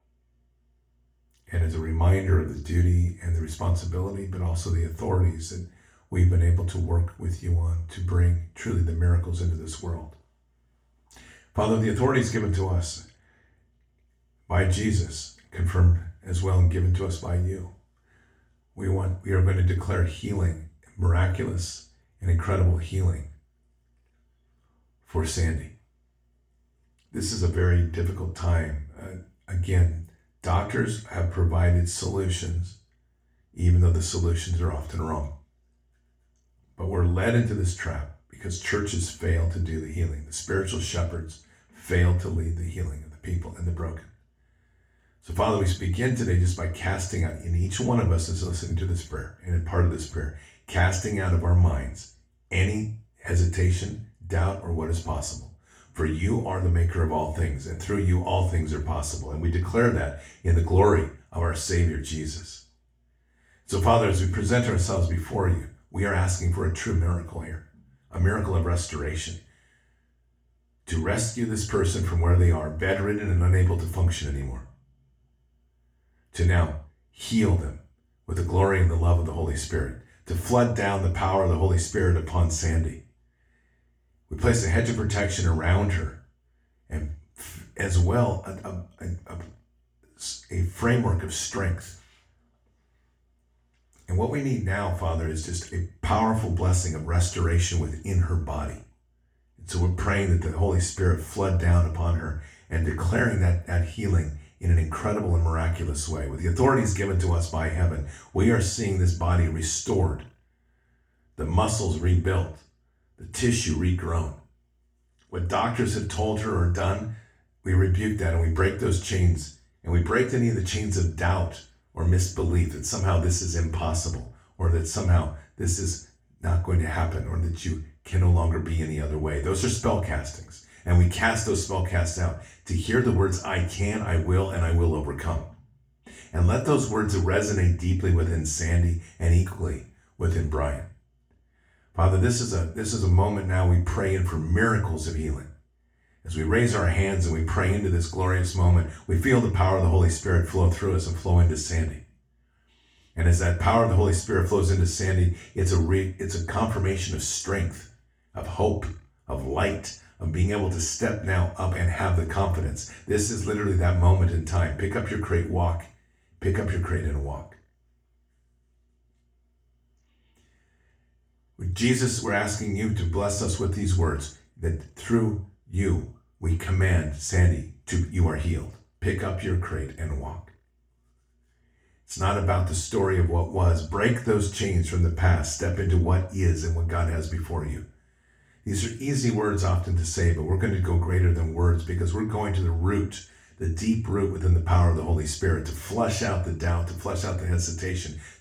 and as a reminder of the duty and the responsibility but also the authorities that We've been able to work with you on to bring truly the miracles into this world, Father. The authority is given to us by Jesus, confirmed as well, and given to us by you. We want we are going to declare healing, miraculous and incredible healing for Sandy. This is a very difficult time. Uh, again, doctors have provided solutions, even though the solutions are often wrong. But we're led into this trap because churches fail to do the healing. The spiritual shepherds fail to lead the healing of the people and the broken. So, Father, we begin today just by casting out, in each one of us as listening to this prayer and in part of this prayer, casting out of our minds any hesitation, doubt, or what is possible. For you are the maker of all things, and through you all things are possible. And we declare that in the glory of our Savior, Jesus. So, Father, as we present ourselves before you, we are asking for a true miracle here, a miracle of restoration. To rescue this person from where they are, bedridden and unable to function anymore. To now heal them with the glory and the love of the Holy Spirit. To flood down the power of the Holy Spirit upon Sandy. We place a hedge of protection around her and f- as well a, a, a, a framework of strength. And what we need now, Father, is just a powerful blessing of restoration within her body. And so we're praying that the Holy Spirit flood down upon her and declaring that, that healing in an incredible and miraculous way. With the authorities given to us by heaven, we are seeing this body restored, the muscles rebuilt, the tissue regrown. What doctors have told her or done, we rebuke that and we break those chains and we break any of the chains of doubt. Or misbelief that somehow this is impossible, or that somehow this is not going to happen, or that you can no longer be any other way. Those are spell castings, and we cast those spell casts out to hear the words, "I can, I will, and I will overcome," and let those words resonate deeply within Sandy and equally within Brian. Father, this is a this is a moment now. We pray in for miracles of healing. As we raise our hands and we pray into this glorious moment, we feel the power of the Holy Spirit flow through us and flow into Sandy. And as that power of the Holy Spirit flows into Sandy, it's a, re, it's a confirmation of strength, of hope, of light, of being able to step now up and have the confidence. This is literally that moment in time. Pick up your crate, walk, pick up your crate and walk. Jesus, we're asking you to bless us with these words that through you, We command Sandy to you are healed. Pick up your crate and walk. It's not about the story of what was. Break those chains from the past. Step into what is and what God has before you. These are easy words often to say, but we're going to go greater than words because we're going to the root, the deep root within the power of the Holy Spirit to flush out the doubt, to flush out the hesitation,